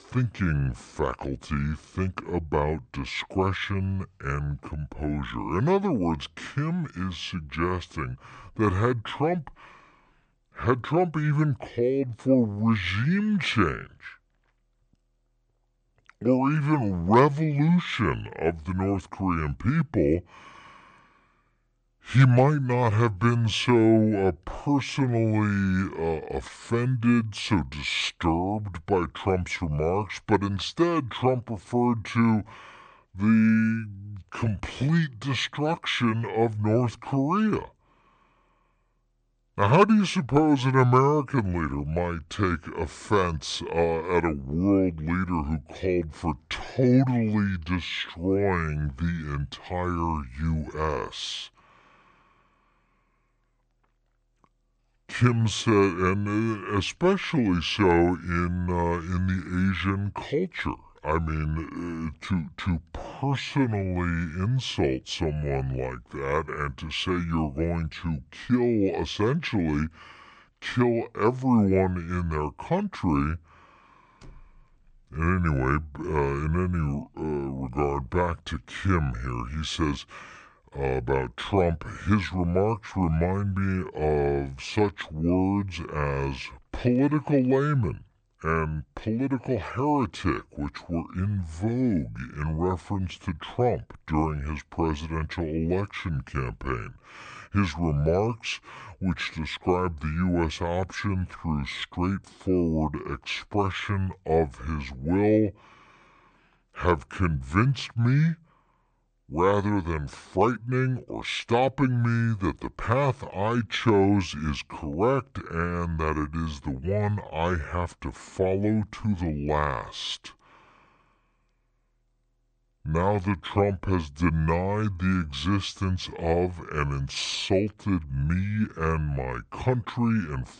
thinking faculty think about discretion and composure. In other words, Kim is suggesting that had Trump had Trump even called for regime change or even revolution of the North Korean people, he might not have been so uh, personally uh, offended, so disturbed by Trump's remarks, but instead Trump referred to the complete destruction of North Korea. Now, how do you suppose an American leader might take offense uh, at a world leader who called for totally destroying the entire U.S.? Kim said, and especially so in uh, in the Asian culture. I mean, uh, to to personally insult someone like that and to say you're going to kill essentially kill everyone in their country. And anyway, uh, in any uh, regard back to Kim here, he says uh, about Trump, his remarks remind me of such words as political layman and political heretic which were in vogue in reference to Trump during his presidential election campaign. His remarks, which describe the US option through straightforward expression of his will, have convinced me rather than frightening or stopping me that the path I chose is correct and that it is the one I have to follow to the last. Now that Trump has denied the existence of and insulted me and my country in